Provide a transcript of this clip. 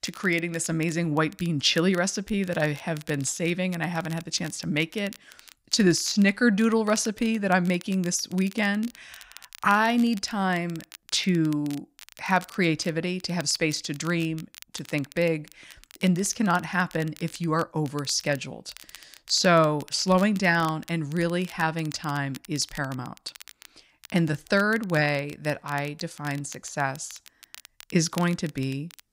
to creating this amazing white bean chili recipe that I have been saving and I haven't had the chance to make it, to the snickerdoodle recipe that I'm making this weekend. I need time. To have creativity, to have space to dream, to think big. And this cannot happen if you are over scheduled. So, slowing down and really having time is paramount. And the third way that I define success is going to be